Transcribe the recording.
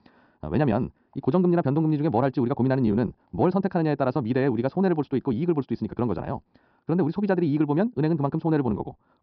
왜냐하면 이 고정금리나 변동금리 중에 뭘 할지 우리가 고민하는 이유는 뭘 선택하느냐에 따라서 미래에 우리가 손해를 볼 수도 있고 이익을 볼 수도 있으니까 그런 거잖아요. 그런데 우리 소비자들이 이익을 보면 은행은 그만큼 손해를 보는 거고